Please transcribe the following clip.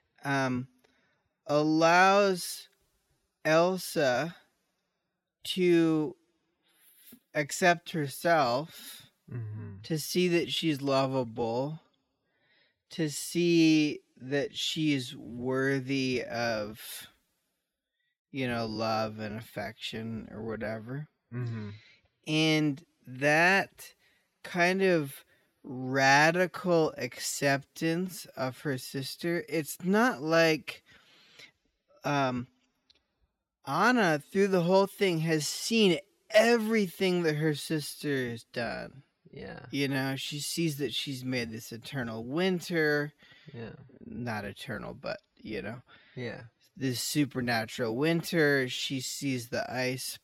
mm-hmm. um, allows Elsa to accept herself mm-hmm. to see that she's lovable to see that she's worthy of you know love and affection or whatever mm-hmm. and that kind of radical acceptance of her sister it's not like um, anna through the whole thing has seen everything that her sister has done yeah, you know, she sees that she's made this eternal winter. Yeah, not eternal, but you know. Yeah, this supernatural winter. She sees the ice